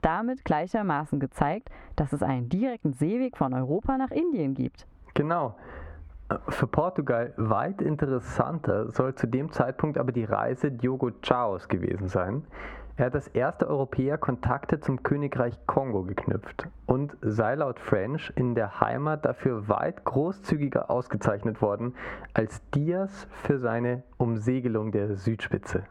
damit gleichermaßen gezeigt, dass es einen direkten Seeweg von Europa nach Indien gibt. Genau. Für Portugal weit interessanter soll zu dem Zeitpunkt aber die Reise Diogo Chaos gewesen sein. Er hat als erster Europäer Kontakte zum Königreich Kongo geknüpft. Und sei laut French in der Heimat dafür weit großzügiger ausgezeichnet worden als Dias für seine Umsegelung der Südspitze.